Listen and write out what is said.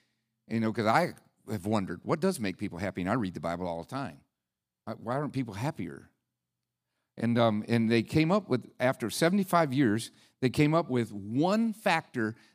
you know, because I have wondered what does make people happy? And I read the Bible all the time. Why aren't people happier? And, um, and they came up with, after 75 years, they came up with one factor